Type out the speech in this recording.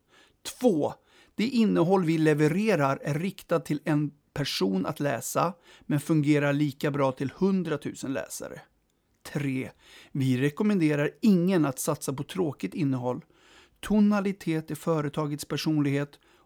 2. Det innehåll vi levererar är riktat till en person att läsa men fungerar lika bra till 100 000 läsare. 3. Vi rekommenderar ingen att satsa på tråkigt innehåll. Tonalitet är företagets personlighet